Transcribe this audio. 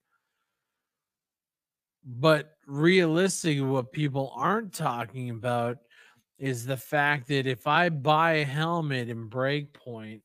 But realistically, what people aren't talking about is the fact that if I buy a helmet in Breakpoint